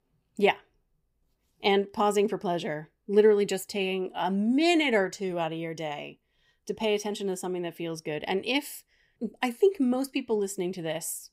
yeah. and pausing for pleasure, literally just taking a minute or two out of your day to pay attention to something that feels good. And if I think most people listening to this